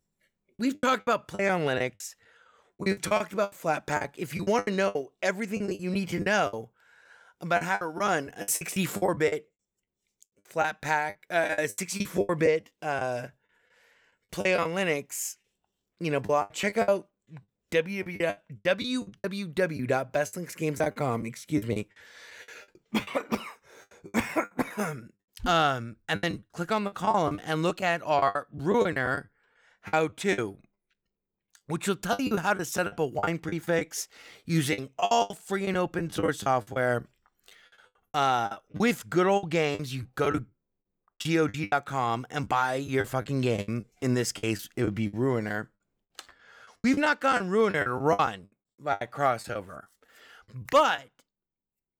we've talked about play on linux we've talked about flatpak if you want to know everything that you need to know about how to run a 64-bit flatpak uh 64-bit uh play on linux you know blah check out www.bestlinksgames.com. Excuse me. um, and then click on the column and look at our Ruiner how-to, which will tell you how to set up a wine prefix using all free and open source software. Uh, with good old games, you go to gog.com and buy your fucking game. In this case, it would be Ruiner. We've not gone ruined to run by a crossover. But